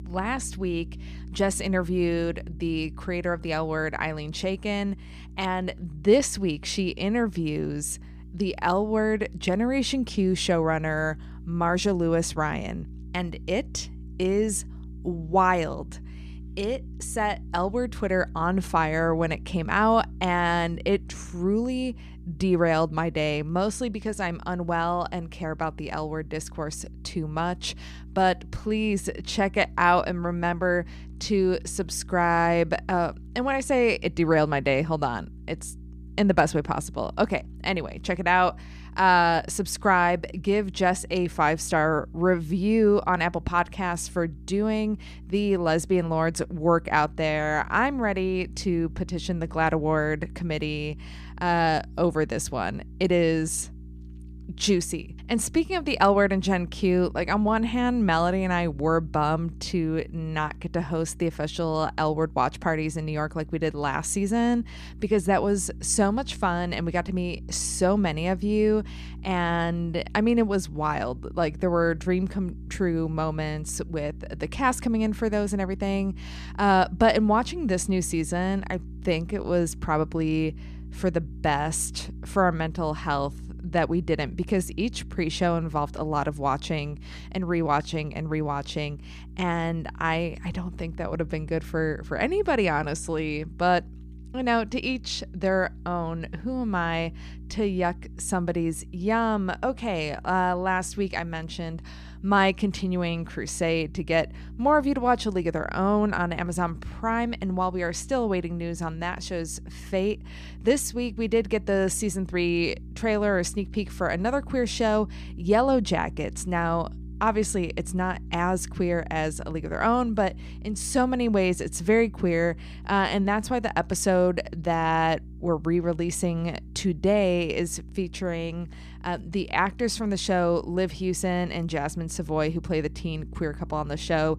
Last week, Jess interviewed the creator of the L Word, Eileen Chaikin. And this week, she interviews the L Word Generation Q showrunner, Marja Lewis Ryan. And it is wild. It set L word Twitter on fire when it came out, and it truly derailed my day. Mostly because I'm unwell and care about the L word discourse too much. But please check it out and remember to subscribe. Uh, and when I say it derailed my day, hold on, it's. In the best way possible. Okay. Anyway, check it out. Uh, subscribe. Give Jess a five star review on Apple Podcasts for doing the Lesbian Lords work out there. I'm ready to petition the GLAD Award Committee uh, over this one. It is. Juicy. And speaking of the L and Gen Q, like on one hand, Melody and I were bummed to not get to host the official L watch parties in New York like we did last season because that was so much fun and we got to meet so many of you. And I mean, it was wild. Like there were dream come true moments with the cast coming in for those and everything. Uh, but in watching this new season, I think it was probably for the best for our mental health that we didn't because each pre show involved a lot of watching and re watching and re watching. And I I don't think that would have been good for for anybody, honestly, but out to each their own. Who am I to yuck somebody's yum? Okay, uh, last week I mentioned my continuing crusade to get more of you to watch A League of Their Own on Amazon Prime. And while we are still awaiting news on that show's fate, this week we did get the season three trailer or sneak peek for another queer show, Yellow Jackets. Now, Obviously, it's not as queer as A League of Their Own, but in so many ways, it's very queer. Uh, and that's why the episode that we're re releasing today is featuring uh, the actors from the show, Liv Hewson and Jasmine Savoy, who play the teen queer couple on the show.